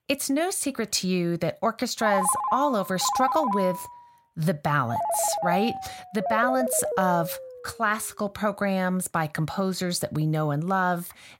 it's no secret to you that orchestras all over struggle with the balance, right? The balance of Classical programs by composers that we know and love,